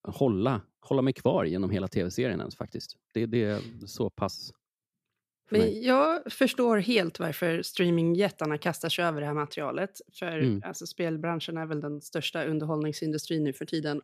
Hålla, hålla mig kvar genom hela tv-serien ens, faktiskt. Det, det är så pass... För Jag förstår helt varför streamingjättarna kastar sig över det här materialet. för mm. alltså, Spelbranschen är väl den största underhållningsindustrin nu för tiden.